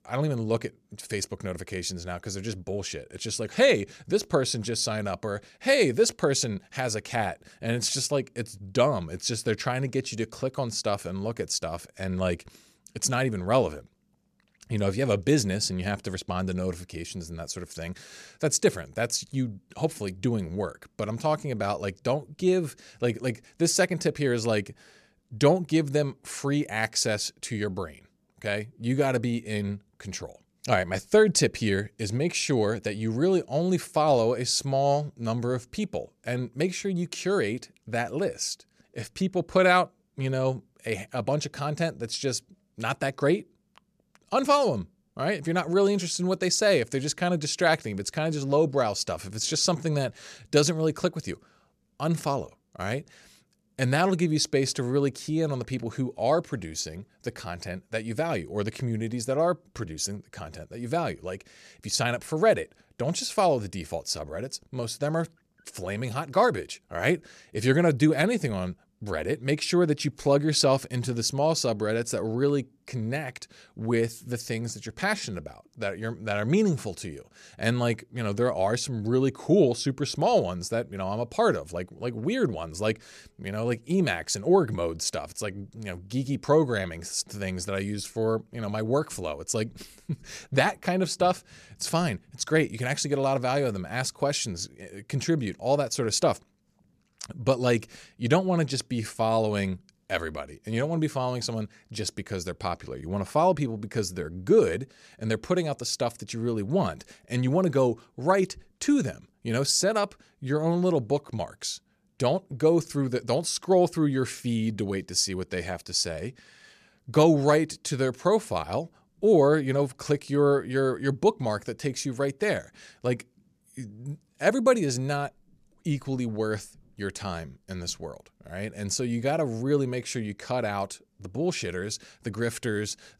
I don't even look at Facebook notifications now cuz they're just bullshit. It's just like, "Hey, this person just signed up." Or, "Hey, this person has a cat." And it's just like it's dumb. It's just they're trying to get you to click on stuff and look at stuff and like it's not even relevant you know if you have a business and you have to respond to notifications and that sort of thing that's different that's you hopefully doing work but i'm talking about like don't give like like this second tip here is like don't give them free access to your brain okay you got to be in control all right my third tip here is make sure that you really only follow a small number of people and make sure you curate that list if people put out you know a, a bunch of content that's just not that great unfollow them, all right? If you're not really interested in what they say, if they're just kind of distracting, if it's kind of just lowbrow stuff, if it's just something that doesn't really click with you, unfollow, all right? And that'll give you space to really key in on the people who are producing the content that you value or the communities that are producing the content that you value. Like if you sign up for Reddit, don't just follow the default subreddits. Most of them are flaming hot garbage, all right? If you're going to do anything on Reddit. Make sure that you plug yourself into the small subreddits that really connect with the things that you're passionate about, that are that are meaningful to you. And like you know, there are some really cool, super small ones that you know I'm a part of, like like weird ones, like you know like Emacs and Org mode stuff. It's like you know geeky programming things that I use for you know my workflow. It's like that kind of stuff. It's fine. It's great. You can actually get a lot of value out of them. Ask questions. Contribute. All that sort of stuff but like you don't want to just be following everybody and you don't want to be following someone just because they're popular you want to follow people because they're good and they're putting out the stuff that you really want and you want to go right to them you know set up your own little bookmarks don't go through the don't scroll through your feed to wait to see what they have to say go right to their profile or you know click your your your bookmark that takes you right there like everybody is not equally worth your time in this world, all right? And so you got to really make sure you cut out the bullshitters, the grifters,